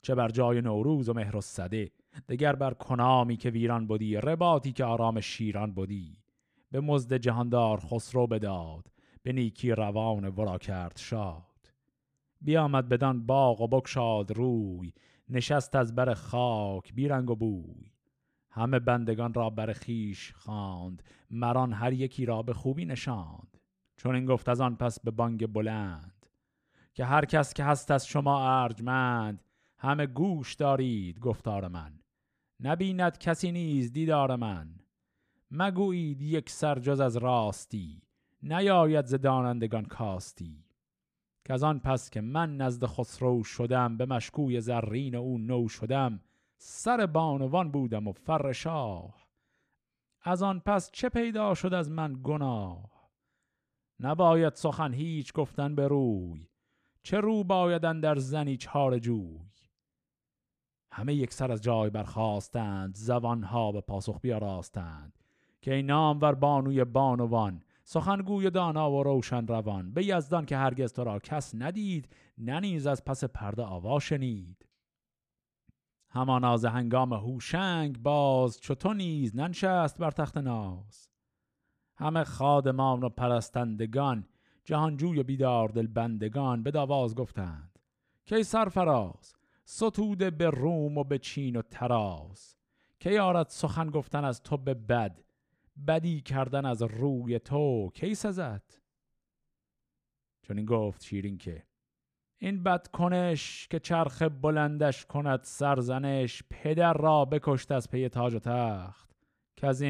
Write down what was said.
چه بر جای نوروز و مهرو دگر بر کنامی که ویران بودی رباتی که آرام شیران بودی به مزد جهاندار خسرو بداد به نیکی روان ورا کرد شاد بیامد بدان باغ و شاد روی نشست از بر خاک بیرنگ و بوی همه بندگان را بر خیش خواند مران هر یکی را به خوبی نشاند چون این گفت از آن پس به بانگ بلند که هر کس که هست از شما ارجمند همه گوش دارید گفتار من نبیند کسی نیز دیدار من مگویید یک سر جز از راستی نیاید زدانندگان کاستی که از آن پس که من نزد خسرو شدم به مشکوی زرین او نو شدم سر بانوان بودم و فر شاه از آن پس چه پیدا شد از من گناه نباید سخن هیچ گفتن به روی چه رو بایدن در زنی چار جوی همه یک سر از جای برخواستند زبانها به پاسخ بیاراستند که ای نام ور بانوی بانوان سخنگوی دانا و روشن روان به یزدان که هرگز تو را کس ندید ننیز از پس پرده آوا شنید همان از هنگام هوشنگ باز چوتو نیز ننشست بر تخت ناز همه خادمان و پرستندگان جهانجوی و بیدار دل بندگان به دواز گفتند که سرفراز ستوده به روم و به چین و تراز که یارت سخن گفتن از تو به بد بدی کردن از روی تو کی سزد چون این گفت شیرین که این بد کنش که چرخ بلندش کند سرزنش پدر را بکشت از پی تاج و تخت که از